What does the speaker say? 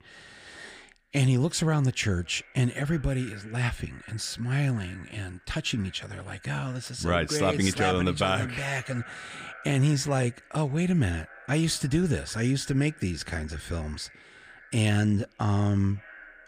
and he looks around the church, and everybody is laughing and smiling and touching each other, like, "Oh, this is so right, great!" Right, slapping, slapping each slapping other in each the back. back. And and he's like, "Oh, wait a minute! I used to do this. I used to make these kinds of films," and um,